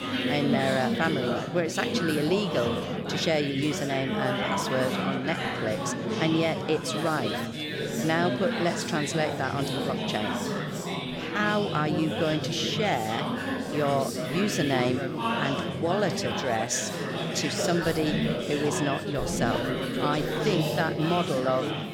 in their uh, family mode where it's actually illegal to share your username and password on netflix and yet it's rife now put let's translate that onto the blockchain how are you going to share your username and wallet address to somebody who is not yourself? I think that model of